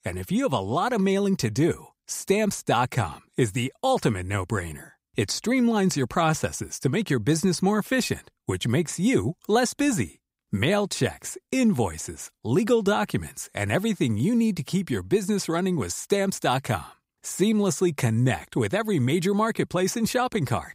and if you have a lot of mailing to do stamps.com is the ultimate no brainer it streamlines your processes to make your business more efficient, which makes you less busy. Mail checks, invoices, legal documents, and everything you need to keep your business running with Stamps.com. Seamlessly connect with every major marketplace and shopping